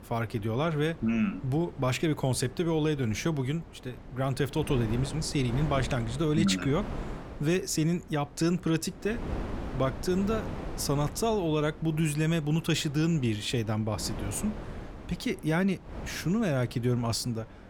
fark ediyorlar ve bu başka bir konsepte bir olaya dönüşüyor. Bugün işte Grand Theft Auto dediğimiz serinin başlangıcı da öyle çıkıyor. Ve senin yaptığın pratikte baktığında sanatsal olarak bu düzleme bunu taşıdığın bir şeyden bahsediyorsun. Peki yani şunu merak ediyorum aslında